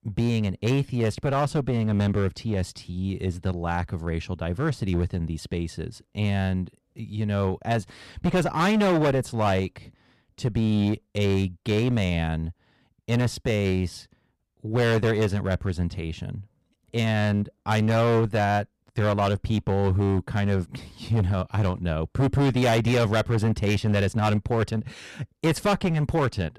being an atheist, but also being a member of TST, is the lack of racial diversity within these spaces. And you know, as because I know what it's like to be a gay man in a space. Where there isn't representation. And I know that there are a lot of people who kind of, you know, I don't know, poo poo the idea of representation that it's not important. It's fucking important.